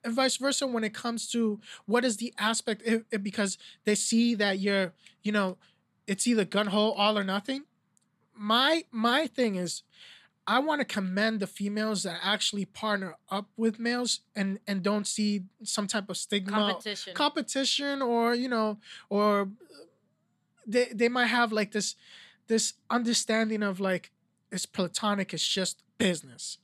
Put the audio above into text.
and vice versa when it comes to what is the aspect it, it, because they see that you're you know it's either gun-ho all or nothing my my thing is I want to commend the females that actually partner up with males and and don't see some type of stigma competition, competition or you know or they they might have like this this understanding of like it's platonic it's just business.